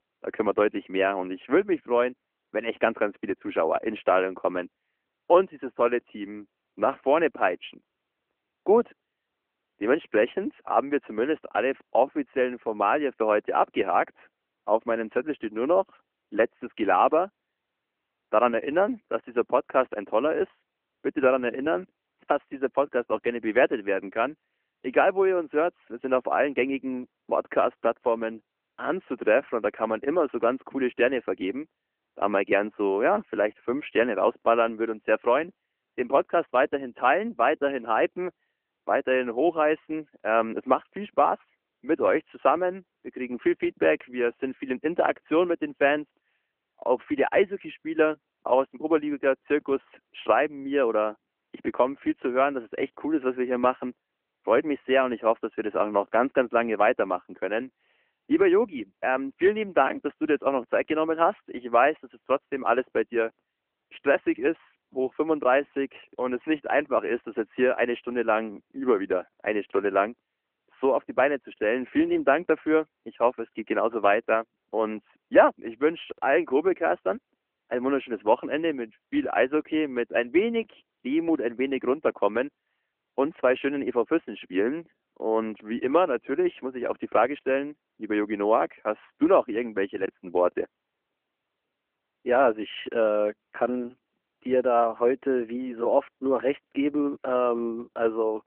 Da können wir deutlich mehr. Und ich würde mich freuen, wenn echt ganz, ganz viele Zuschauer ins Stadion kommen und dieses tolle Team nach vorne peitschen. Gut. Dementsprechend haben wir zumindest alle offiziellen Formalien für heute abgehakt. Auf meinem Zettel steht nur noch letztes Gelaber. Daran erinnern, dass dieser Podcast ein toller ist. Bitte daran erinnern, dass dieser Podcast auch gerne bewertet werden kann. Egal, wo ihr uns hört, wir sind auf allen gängigen Podcast-Plattformen anzutreffen und da kann man immer so ganz coole Sterne vergeben. Da mal gern so, ja, vielleicht fünf Sterne rausballern, würde uns sehr freuen. Den Podcast weiterhin teilen, weiterhin hypen. Weiterhin hochreißen. Ähm, es macht viel Spaß mit euch zusammen. Wir kriegen viel Feedback. Wir sind viel in Interaktion mit den Fans. Auch viele eishockeyspieler spieler aus dem Oberliga-Zirkus schreiben mir oder ich bekomme viel zu hören. Das ist echt cool, ist, was wir hier machen. Freut mich sehr und ich hoffe, dass wir das auch noch ganz, ganz lange weitermachen können. Lieber Yogi, ähm, vielen lieben Dank, dass du dir jetzt auch noch Zeit genommen hast. Ich weiß, dass es trotzdem alles bei dir Stressig ist, hoch 35 und es nicht einfach ist, das jetzt hier eine Stunde lang, über wieder eine Stunde lang, so auf die Beine zu stellen. Vielen lieben Dank dafür. Ich hoffe, es geht genauso weiter. Und ja, ich wünsche allen Kurbelkastern ein wunderschönes Wochenende mit viel Eishockey, mit ein wenig Demut, ein wenig Runterkommen und zwei schönen EV-Füssen spielen. Und wie immer, natürlich muss ich auch die Frage stellen, lieber Yogi Noak, hast du noch irgendwelche letzten Worte? Ja, also ich äh, kann dir da heute wie so oft nur recht geben. Ähm, also